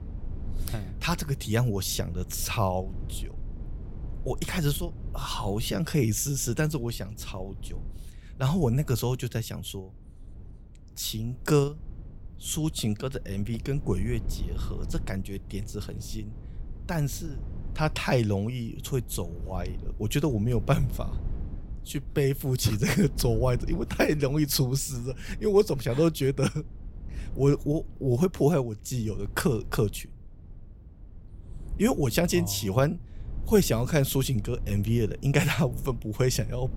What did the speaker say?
，他这个提案我想的超久，我一开始说好像可以试试，但是我想超久。然后我那个时候就在想说，情歌、抒情歌的 MV 跟鬼月结合，这感觉点子很新，但是它太容易会走歪了。我觉得我没有办法去背负起这个走歪的，因为太容易出事了。因为我怎么想都觉得我，我我我会破坏我既有的客客群，因为我相信喜欢、哦。会想要看《苏醒歌》MV 的，应该大部分不会想要